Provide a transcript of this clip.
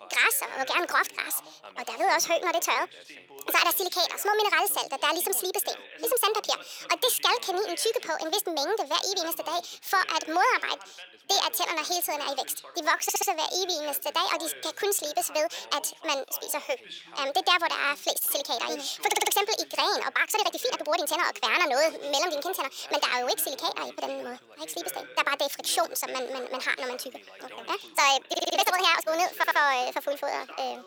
græs, og gerne groft græs, og derved også høg, når det er tørret, så er der silikater, små mineralsalter, der er ligesom slipesten, mm. ligesom sandpapir. Og det skal kaninen tykke på en vis mængde hver evig dag, for at modarbejde det, at tænderne hele tiden er i vækst. De vokser hver evig dag, og de kan kun slibes ved, at man spiser hø. Det er der, hvor der er flest silikater i. Mm-hmm. For eksempel i gren og bark, så er det rigtig fint, at du bruger dine tænder og kværner noget mellem dine kendte Men der er jo ikke silikater i på den måde. Der er ikke slibestanden. Der er bare det friktion, som man, man, man har, når man tykker. Okay. Ja. Så øh, de det er bedste vigtigt. råd her er at skrue ned for, øh, for øh,